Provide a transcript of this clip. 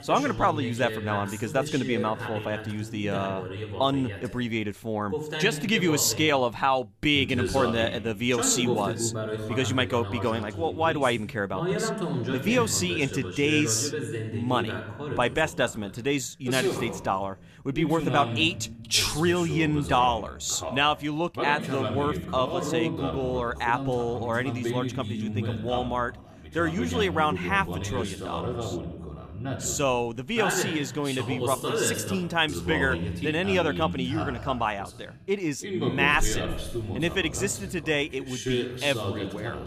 So I'm going to probably use that from now on because that's going to be a mouthful if I have to use the uh, unabbreviated form. Just to give you a scale of how big and important the the VOC was, because you might go be going like, well, why do I even care about this? The VOC in today's money, by best estimate, today's United States dollar would be worth about eight trillion dollars. Now, if you look at the worth of let's say Google or Apple or any of these large companies you think of Walmart, they're usually around half a trillion dollars so the v o c is going to be roughly sixteen times bigger than any other company you were going to come by out there. It is massive, and if it existed today, it would be everywhere